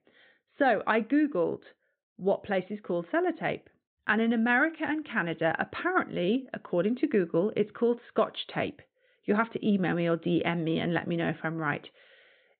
So I Googled what place is called sellotape and in america and canada apparently according to google it's called scotch tape you'll have to email me or dm me and let me know if i'm right